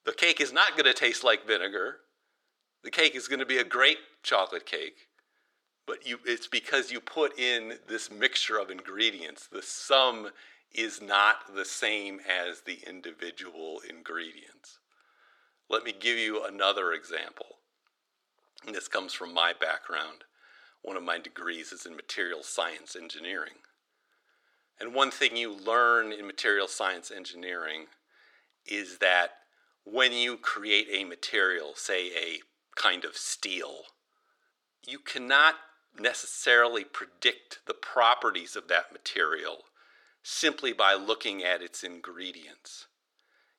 the cake is not going to taste like vinegar. The cake is going to be a great chocolate cake. But you, it's because you put in this mixture of ingredients. The sum is not the same as the individual ingredients. Let me give you another example. And this comes from my background. One of my degrees is in material science engineering. And one thing you learn in material science engineering is that when you create a material, say a kind of steel, you cannot necessarily predict the properties of that material simply by looking at its ingredients